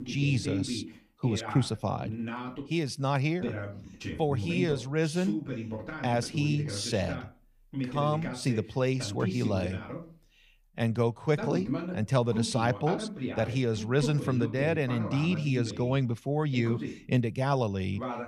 Jesus who was crucified. He is not here, for he is risen as he said, Come see the place where he lay and go quickly and tell the disciples that he has risen from the dead and indeed he is going before you into galilee